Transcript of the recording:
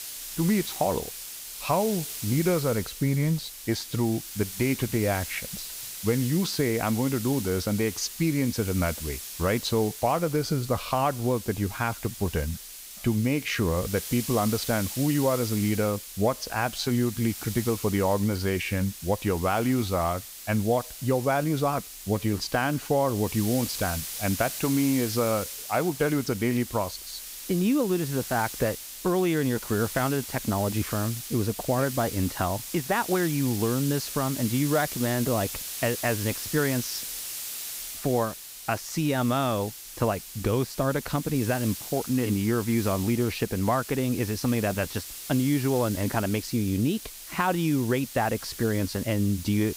To me, it's hollow. How leaders are experienced is through the day to day actions. When you say, I'm going to do this, and they experience it in that way, right? So part of this is the hard work that you have to put in. To make sure that people understand who you are as a leader, what's absolutely critical for the organization, what your values are, and what your values are, what you'll stand for, what you won't stand, for. and that to me is a—I would tell you—it's a daily process. And you alluded to the fact that earlier in your career, founded a technology firm; it was acquired by Intel. Is that where you learn this from? And do you recommend, like, a- as an experience for a CMO? to like go start a company is that important in your views on leadership and marketing is it something that that's just unusual and, and kind of makes you unique how do you rate that experience and, and do you